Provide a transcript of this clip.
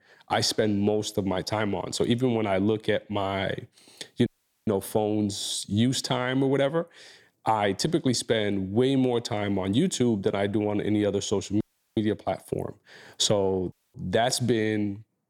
i spend most of my time on so even when i look at my you know phone's use time or whatever I typically spend way more time on YouTube than I do on any other social media platform. So that's been